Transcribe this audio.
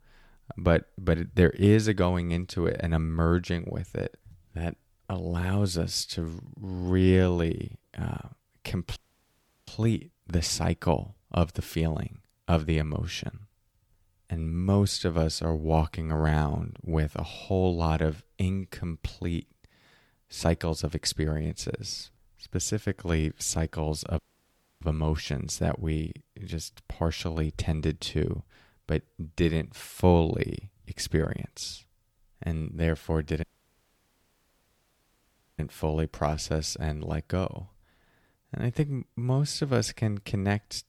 but, but there is a going into it and emerging with it that allows us to really uh, complete the cycle of the feeling, of the emotion. And most of us are walking around with a whole lot of incomplete cycles of experiences, specifically cycles of emotions that we just partially tended to, but didn't fully experience and therefore didn't fully process and let go and i think most of us can connect